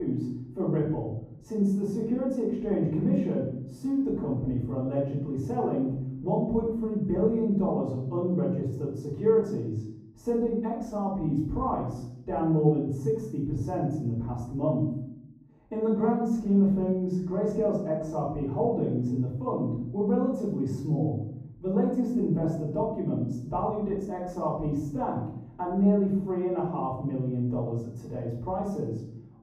for Ripple, since the Security Exchange Commission sued the company for allegedly selling $1.3 billion of unregistered securities. Sending XRP's price down more than 60% in the past month. In the grand scheme of things, Grayscale's XRP holdings in the fund were relatively small. The latest investor documents valued its XRP stack at nearly $3.5 million at today's prices,